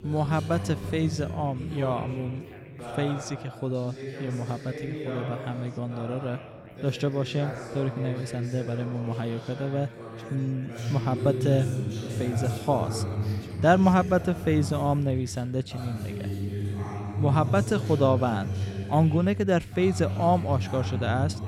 محبت فیض عام یا اموم فیضی که خدا یا محبتی که خدا به همگان داره را داشته باشیم طوری که نویسنده برای ما محیا کرده و محبت فیض خاص در محبت فیض عام نویسنده چنین میگه محبت خداوند آنگونه که در فیض عام آشکار شده است